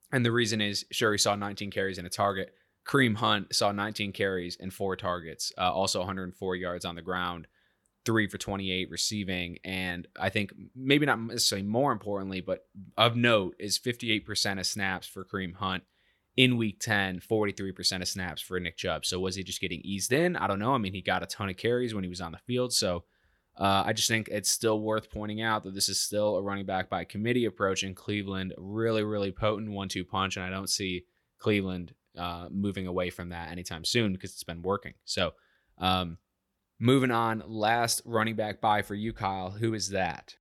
And the reason is Sherry sure, saw 19 carries and a target. Kareem Hunt saw 19 carries and four targets, uh, also 104 yards on the ground, three for 28 receiving. And I think maybe not necessarily more importantly, but of note is 58% of snaps for Kareem Hunt in week 10, 43% of snaps for Nick Chubb. So was he just getting eased in? I don't know. I mean, he got a ton of carries when he was on the field. So. Uh, i just think it's still worth pointing out that this is still a running back by committee approach in cleveland really really potent one two punch and i don't see cleveland uh, moving away from that anytime soon because it's been working so um, moving on last running back by for you kyle who is that